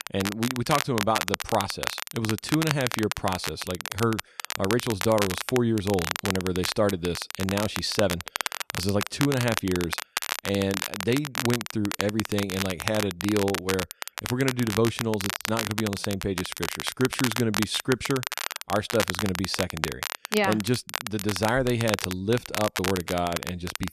and we, we talked to him about the process. It was a two and a half year process. Like her, uh, Rachel's daughter was four years old whenever they started this, and now she's seven. So this is like two and a half years. And they went through everything and like had a deal where if we're going to do devotionals, it's not going to be on the same page as scripture. Scripture is going to be scripture. Our stuff is going to be secondary. Yeah. And just the desire they had to lift up the word of God and just be